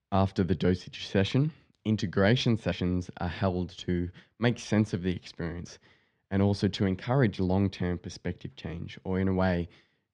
After the dosage session, integration sessions are held to make sense of the experience and also to encourage long term perspective change, or in a way,